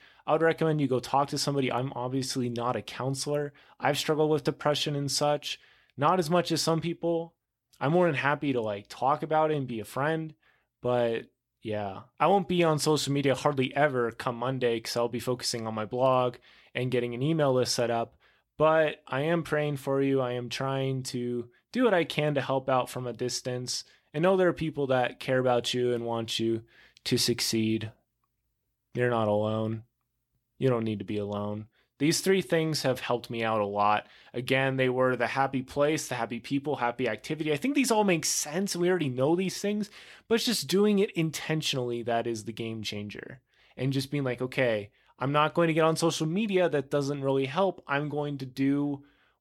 I would recommend you go talk to somebody. I'm obviously not a counselor, I've struggled with depression and such, not as much as some people. I'm more than happy to like talk about it and be a friend. But yeah, I won't be on social media hardly ever come Monday because I'll be focusing on my blog and getting an email list set up. But I am praying for you. I am trying to do what I can to help out from a distance. And know there are people that care about you and want you to succeed. You're not alone, you don't need to be alone. These three things have helped me out a lot. Again, they were the happy place, the happy people, happy activity. I think these all make sense. We already know these things, but it's just doing it intentionally that is the game changer. And just being like, "Okay, I'm not going to get on social media that doesn't really help. I'm going to do